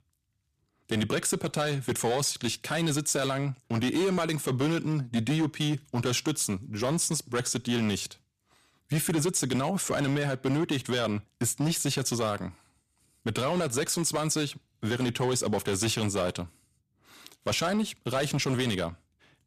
Denn die Brexit-Partei wird voraussichtlich keine Sitze erlangen und die ehemaligen Verbündeten, die DUP, unterstützen Johnsons Brexit-Deal nicht. Wie viele Sitze genau für eine Mehrheit benötigt werden, ist nicht sicher zu sagen. Mit 326 wären die Tories aber auf der sicheren Seite. Wahrscheinlich reichen schon weniger,